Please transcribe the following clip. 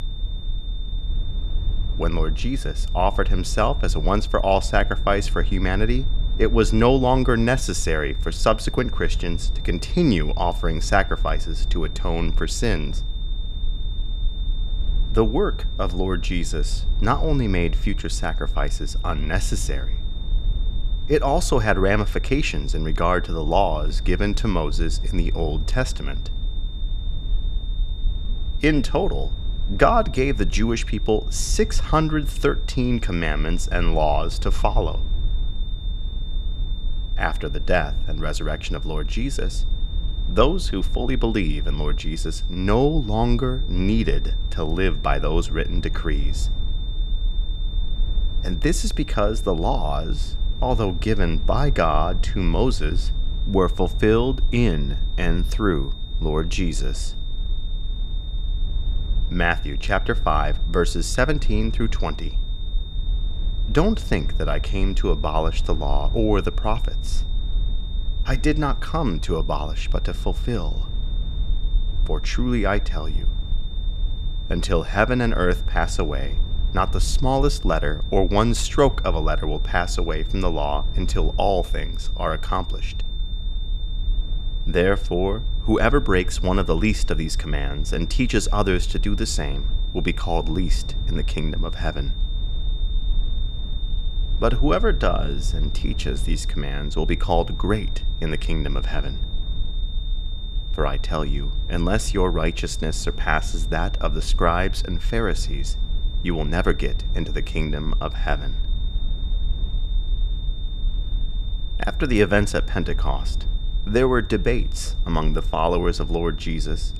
When Lord Jesus offered himself as a once for all sacrifice for humanity, it was no longer necessary for subsequent Christians to continue offering sacrifices to atone for sins. The work of Lord Jesus not only made future sacrifices unnecessary, it also had ramifications in regard to the laws given to Moses in the Old Testament. In total, God gave the Jewish people 613 commandments and laws to follow. After the death and resurrection of Lord Jesus, those who fully believe in lord jesus no longer needed to live by those written decrees and this is because the laws although given by god to moses were fulfilled in and through lord jesus matthew chapter 5 verses 17 through 20 don't think that i came to abolish the law or the prophets I did not come to abolish, but to fulfill. For truly I tell you, until heaven and earth pass away, not the smallest letter or one stroke of a letter will pass away from the law until all things are accomplished. Therefore, whoever breaks one of the least of these commands and teaches others to do the same will be called least in the kingdom of heaven. But whoever does and teaches these commands will be called great in the kingdom of heaven. For I tell you, unless your righteousness surpasses that of the scribes and Pharisees, you will never get into the kingdom of heaven. After the events at Pentecost, there were debates among the followers of Lord Jesus